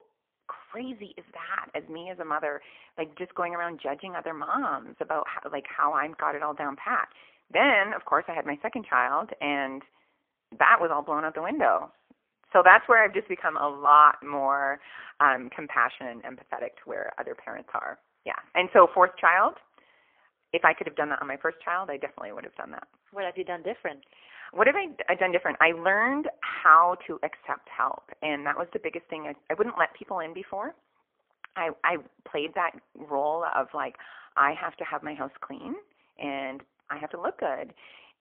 crazy is that as me as a mother like just going around judging other moms about how, like how i got it all down pat then of course i had my second child and that was all blown out the window so that's where i've just become a lot more um, compassionate and empathetic to where other parents are yeah and so fourth child if i could have done that on my first child i definitely would have done that what have you done different? What have I done different? I learned how to accept help, and that was the biggest thing. I, I wouldn't let people in before. I, I played that role of like I have to have my house clean and I have to look good.